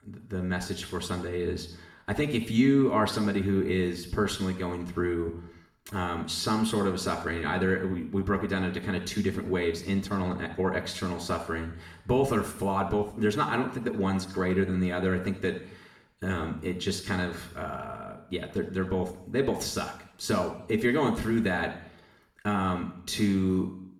the message for Sunday is, I think if you are somebody who is personally going through um, some sort of a suffering either we, we broke it down into kind of two different waves internal or external suffering both are flawed both there's not i don't think that one's greater than the other i think that um, it just kind of uh, yeah they're, they're both they both suck so if you're going through that um, to